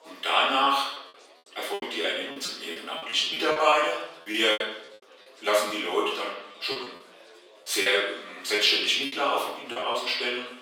Und danach erfolgt die Ernennung zum ehrenamtlichen Mitarbeiter. Wir lassen die Leute dann schon sehr selbstständig mitlaufen in der Außenstelle